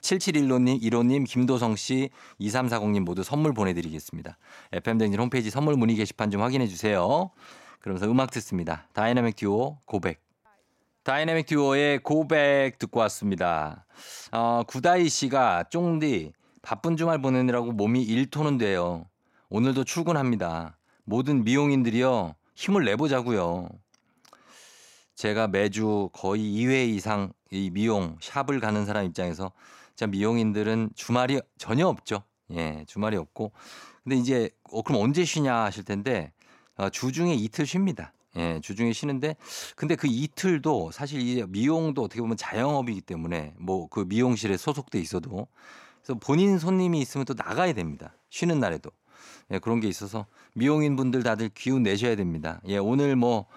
771로님, 1호님, 김도성씨, 2340님 모두 선물 보내드리겠습니다. f m 뱅님 홈페이지 선물 문의 게시판 좀 확인해주세요. 그러면서 음악 듣습니다. 다이나믹 듀오 고백. 다이나믹 듀오의 고백 듣고 왔습니다. 어, 구다이 씨가 쫑디 바쁜 주말 보내느라고 몸이 일토는 돼요. 오늘도 출근합니다. 모든 미용인들이요. 힘을 내보자고요. 제가 매주 거의 (2회) 이상 이 미용 샵을 가는 사람 입장에서 진짜 미용인들은 주말이 전혀 없죠 예 주말이 없고 근데 이제 어 그럼 언제 쉬냐 하실 텐데 주중에 이틀 쉽니다예 주중에 쉬는데 근데 그 이틀도 사실 이 미용도 어떻게 보면 자영업이기 때문에 뭐그 미용실에 소속돼 있어도 그래서 본인 손님이 있으면 또 나가야 됩니다 쉬는 날에도. 예, 그런 게 있어서 미용인 분들 다들 기운 내셔야 됩니다. 예, 오늘 뭐